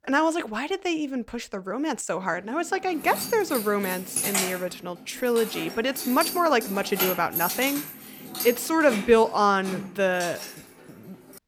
And I was like, why did they even push the romance so hard? And I was like, I guess there's a romance in the original trilogy, but it's much more like much ado about nothing. It's sort of built on the